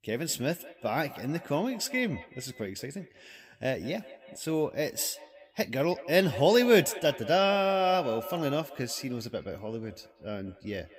Kevin Smith back in the comics game. This is quite exciting. Uh, yeah, so it's Hit Girl in Hollywood. Da da da. Well, funnily enough, because he knows a bit about Hollywood and yeah,